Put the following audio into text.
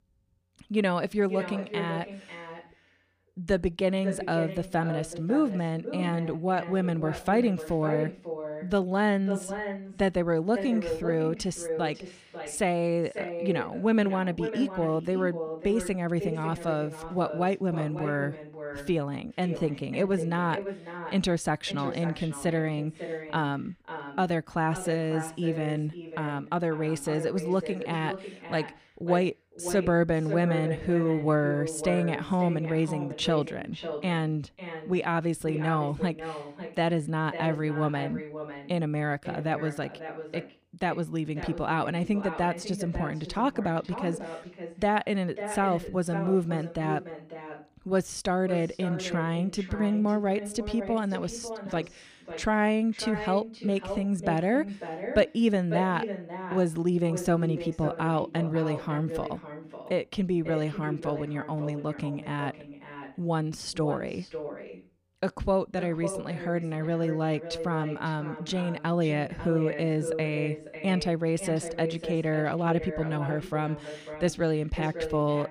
You know, if you're looking at the beginnings of the feminist movement and what women were fighting for, the lens that they were looking through to like say you know women want to be equal they were basing everything off of what white women were feeling and thinking it was not intersectional in considering um, other classes even um, other races it was looking at like white suburban women who were staying at home and raising the children and we obviously know like that is not every woman in America, that was like it, that was leaving people out. And I think that that's just important to talk about because that in itself was a movement that was started in trying to bring more rights to people and that was st- like trying to help make things better. But even that was leaving so many people out and really harmful. It can be really harmful when you're only looking at one story. A quote that I recently heard and I really liked from um, Jane Elliott, who is a anti-racist educator. A lot of people know her from this really impactful